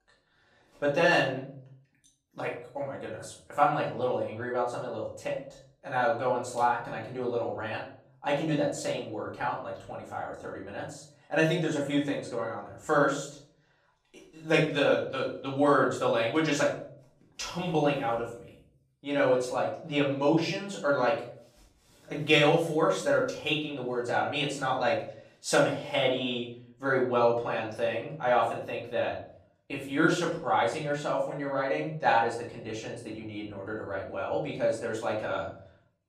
but then like, oh my goodness, if I'm like a little angry about something, a little ticked and I'll go in Slack and I can do a little rant, I can do that same word count in like 25 or 30 minutes. And I think there's a few things going on there. First, like the, the, the words, the language is like tumbling out of me. You know, it's like the emotions are like a gale force that are taking the words out of me. It's not like some heady, very well-planned thing. I often think that if you're surprising yourself when you're writing, that is the conditions that you need in order to write well. Because there's like a,